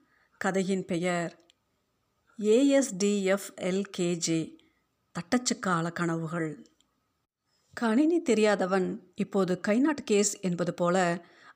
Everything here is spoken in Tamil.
கதையின் பெயர் ஏஎஸ்டிஎஃப்எல்கேஜே தட்டச்சு கால கனவுகள் கணினி தெரியாதவன் இப்போது கை நாட்டு கேஸ் என்பது போல